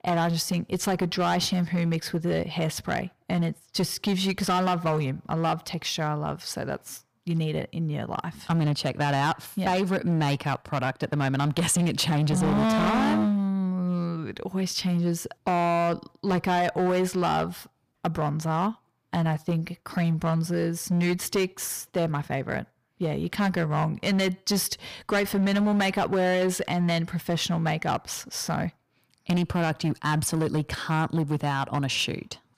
And I just think it's like a dry shampoo mixed with a hairspray. And it just gives you because I love volume, I love texture. I love so that's you need it in your life. I'm going to check that out. Yep. Favorite makeup product at the moment? I'm guessing it changes all the time. Um, it always changes. Oh, like I always love a bronzer and I think cream bronzers, nude sticks, they're my favorite. Yeah, you can't go wrong. And they're just great for minimal makeup wearers and then professional makeups. So any product you absolutely can't live without on a shoot.